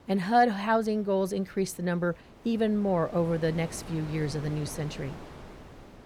and HUD housing goals increased the number even more over the next few years of the new century.